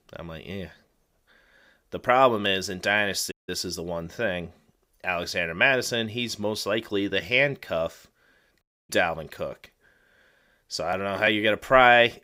I'm like, yeah. The problem is in Dynasty. This is the one thing, Alexander Madison. He's most likely the handcuff Dalvin Cook. So I don't know how you're gonna pry